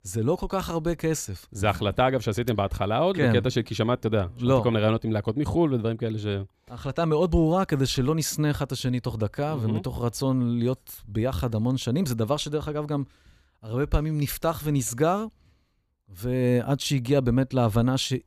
זה לא כל כך הרבה כסף. זו החלטה, אגב, שעשיתם בהתחלה עוד, כן. בקטע ש... שמעת, אתה יודע, לא. שבסקום לרעיונות לא. עם להקות מחו"ל ודברים כאלה ש... ההחלטה מאוד ברורה, כדי שלא נשנה אחד את השני תוך דקה, mm-hmm. ומתוך רצון להיות ביחד המון שנים. זה דבר שדרך אגב גם הרבה פעמים נפתח ונסגר, ועד שהגיע באמת להבנה